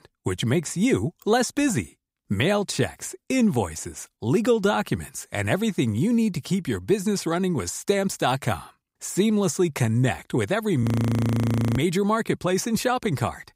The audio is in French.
which makes you less busy. Mail checks, invoices, legal documents, and everything you need to keep your business running with stamps.com seamlessly connect with every major marketplace and shopping cart.